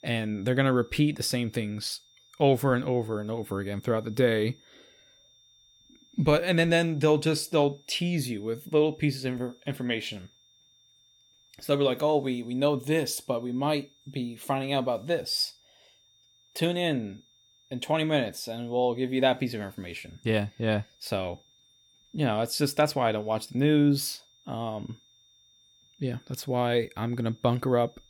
and they're gonna repeat the same things over and over and over again throughout the day. But and then, then they'll just they'll tease you with little pieces of inf- information. So they'll be like, Oh, we we know this, but we might be finding out about this. Tune in in twenty minutes and we'll give you that piece of information. Yeah, yeah. So you know, it's just that's why I don't watch the news. Um yeah, that's why I'm gonna bunker up